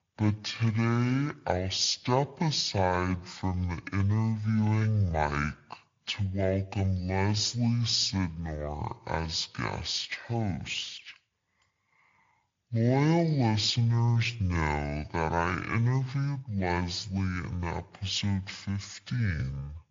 but today I'll step aside from the interviewing mic to welcome Leslie Sidnor as guest host. Loyal listeners know that I interviewed Leslie in episode 15,